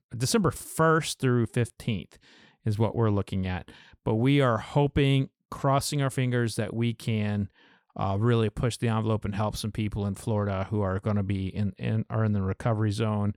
December 1st through 15th is what we're looking at. But we are hoping. Crossing our fingers that we can uh, really push the envelope and help some people in Florida who are going to be in, in are in the recovery zone